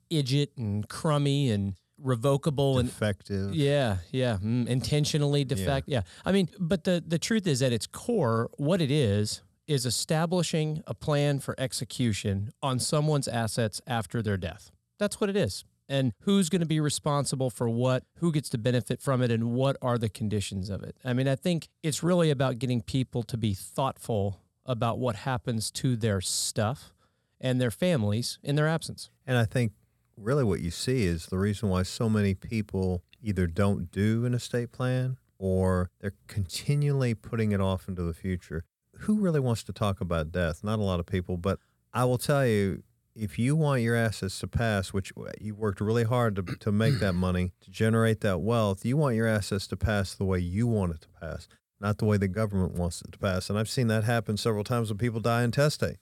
idiot and crummy and revocable and defective. Yeah, yeah, intentionally defect. Yeah. Yeah, I mean, but the the truth is at its core, what it is. Is establishing a plan for execution on someone's assets after their death. That's what it is. And who's gonna be responsible for what, who gets to benefit from it, and what are the conditions of it? I mean, I think it's really about getting people to be thoughtful about what happens to their stuff and their families in their absence. And I think really what you see is the reason why so many people either don't do an estate plan or they're continually putting it off into the future. Who really wants to talk about death? Not a lot of people, but I will tell you, if you want your assets to pass, which you worked really hard to, to make that money, to generate that wealth, you want your assets to pass the way you want it to pass, not the way the government wants it to pass. And I've seen that happen several times when people die intestate,